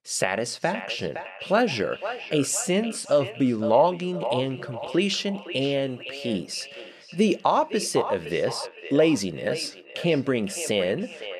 satisfaction, pleasure, a sense of belonging and completion, and peace. The opposite of this, laziness, can bring sin,